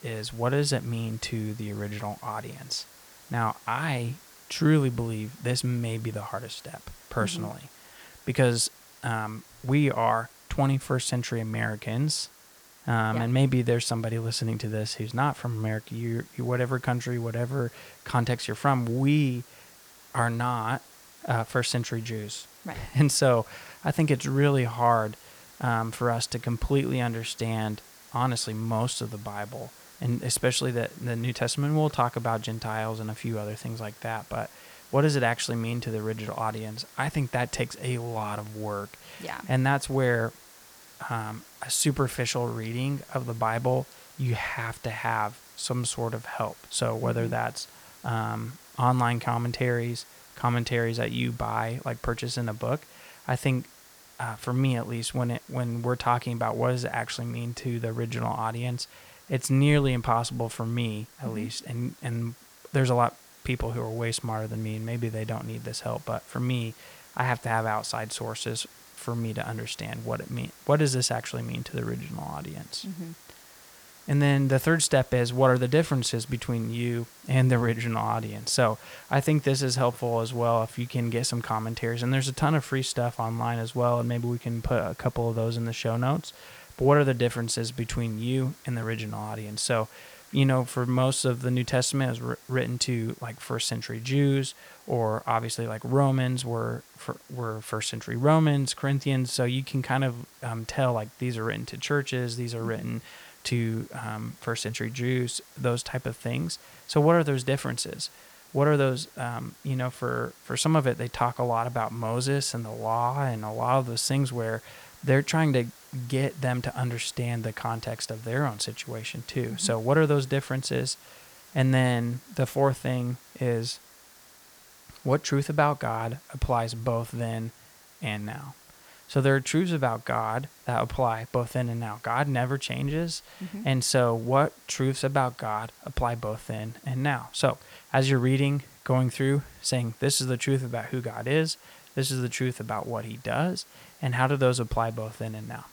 is what does it mean to the original audience? Now, I truly believe this may be the hardest step personally, mm-hmm. because um, we are 21st century Americans. Um, yeah. And maybe there's somebody listening to this who's not from America, you, you, whatever country, whatever context you're from, we are not uh, first century Jews. Right. And so I think it's really hard um, for us to completely understand. Honestly, most of the Bible, and especially the the New Testament, we'll talk about Gentiles and a few other things like that. But what does it actually mean to the original audience? I think that takes a lot of work, yeah. And that's where um, a superficial reading of the Bible you have to have some sort of help. So whether that's um, online commentaries, commentaries that you buy, like purchase in a book, I think. Uh, for me, at least, when it when we're talking about what does it actually mean to the original audience, it's nearly impossible for me, at mm-hmm. least. And and there's a lot of people who are way smarter than me, and maybe they don't need this help. But for me, I have to have outside sources for me to understand what it mean. What does this actually mean to the original audience? Mm-hmm. And then the third step is what are the differences between you and the original audience? So I think this is helpful as well if you can get some commentaries. And there's a ton of free stuff online as well. And maybe we can put a couple of those in the show notes. But what are the differences between you and the original audience? So, you know, for most of the New Testament is written to like first-century Jews, or obviously like Romans were for, were first-century Romans, Corinthians. So you can kind of um, tell like these are written to churches, these are written to um, first-century Jews, those type of things. So what are those differences? What are those? Um, you know, for for some of it, they talk a lot about Moses and the law and a lot of those things where they're trying to Get them to understand the context of their own situation too. Mm-hmm. So, what are those differences? And then the fourth thing is what truth about God applies both then and now? So, there are truths about God that apply both then and now. God never changes. Mm-hmm. And so, what truths about God apply both then and now? So, as you're reading, going through, saying, This is the truth about who God is. This is the truth about what he does. And how do those apply both then and now?